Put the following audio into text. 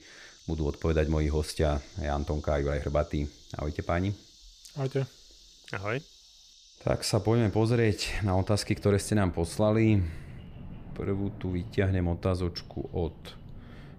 budú odpovedať moji hostia aj Tonka a Juraj Hrbatý. Ahojte páni. Ahojte. Ahoj. Tak sa poďme pozrieť na otázky, ktoré ste nám poslali. Prvú tu vyťahnem otázočku od